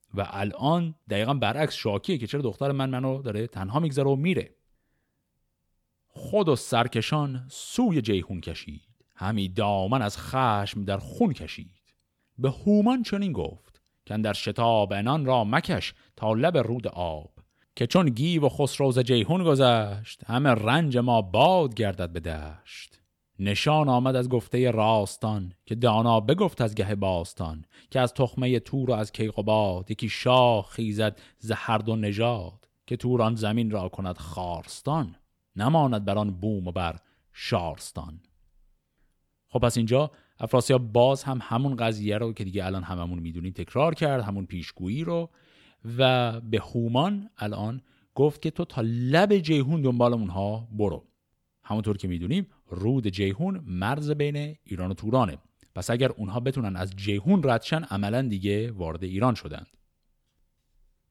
و الان دقیقا برعکس شاکیه که چرا دختر من منو داره تنها میگذره و میره خود و سرکشان سوی جیهون کشید همی دامن از خشم در خون کشید به هومان چنین گفت که در شتاب انان را مکش تا لب رود آب که چون گی و خسروز جیهون گذشت همه رنج ما باد گردد به دشت نشان آمد از گفته راستان که دانا بگفت از گه باستان که از تخمه تور و از کیق یکی شاه خیزد زهرد و نژاد که تور زمین را کند خارستان نماند بر آن بوم و بر شارستان خب پس اینجا افراسیاب باز هم همون قضیه رو که دیگه الان هممون میدونیم تکرار کرد همون پیشگویی رو و به هومان الان گفت که تو تا لب جیهون دنبال اونها برو همونطور که میدونیم رود جیهون مرز بین ایران و تورانه پس اگر اونها بتونن از جیهون ردشن عملا دیگه وارد ایران شدند